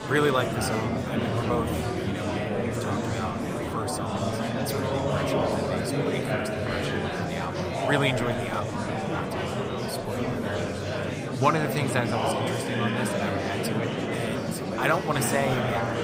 really like the song. I mean, we're both, you know, we, we've talked about first songs and sort of the impression that, that makes great first impression for the album. Really enjoyed the album, not to, you know, spoil it or anything like that. One of the things that I thought was interesting on this that I would add to it, and I don't want to say that